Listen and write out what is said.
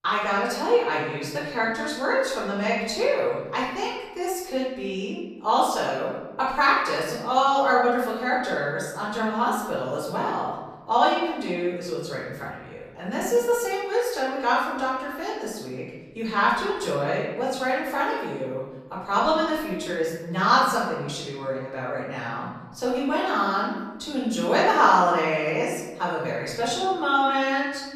i gotta tell you i used the character's words from the meg too i think this could be also a practice of all our wonderful characters on general hospital as well all you can do is what's right in front of you. And this is the same wisdom we got from Dr. Finn this week. You have to enjoy what's right in front of you. A problem in the future is not something you should be worrying about right now. So he went on to enjoy the holidays, have a very special moment